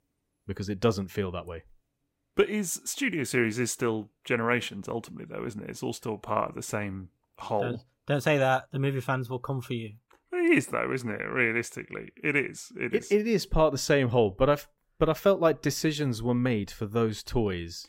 Because it doesn't feel that way. But his studio series is still generations ultimately though, isn't it? It's all still part of the same hole don't, don't say that the movie fans will come for you it is though isn't it realistically it is it is, it, it is part of the same hole but i've but i felt like decisions were made for those toys